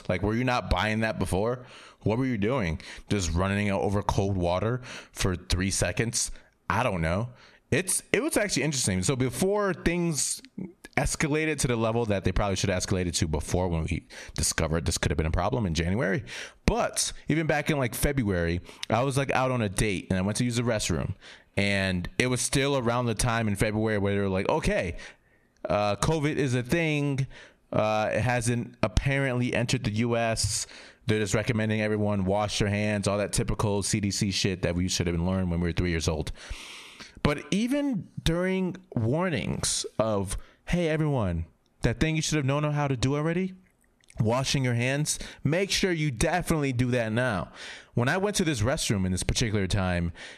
Like were you not buying that before? what were you doing just running over cold water for three seconds i don't know it's it was actually interesting so before things escalated to the level that they probably should have escalated to before when we discovered this could have been a problem in january but even back in like february i was like out on a date and i went to use the restroom and it was still around the time in february where they were like okay uh covid is a thing uh it hasn't apparently entered the us they're just recommending everyone wash their hands, all that typical CDC shit that we should have learned when we were three years old. But even during warnings of, hey everyone, that thing you should have known how to do already, washing your hands, make sure you definitely do that now. When I went to this restroom in this particular time,